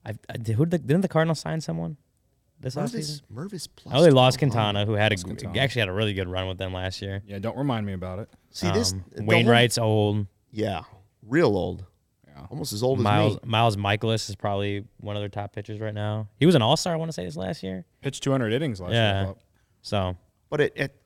Mm-hmm. I, I the, didn't the Cardinals sign someone. This Mervis, Mervis plus. I know they 12. lost Quintana, who had a, Quintana. actually had a really good run with them last year. Yeah, don't remind me about it. Um, See, this. Um, Wainwright's whole, old. Yeah. Real old. Yeah. Almost as old Miles, as me. Miles Michaelis is probably one of their top pitchers right now. He was an all star, I want to say, this last year. Pitched 200 innings last yeah. year. Yeah. So. But it.